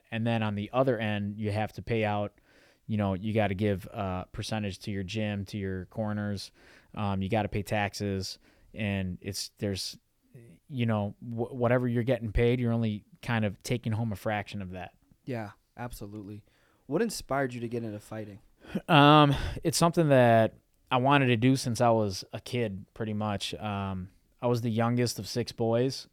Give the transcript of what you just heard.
And then on the other end, you have to pay out. You know, you got to give a uh, percentage to your gym, to your corners. Um, you got to pay taxes. And it's, there's, you know, wh- whatever you're getting paid, you're only kind of taking home a fraction of that. Yeah, absolutely. What inspired you to get into fighting? Um, it's something that I wanted to do since I was a kid, pretty much. Um, I was the youngest of six boys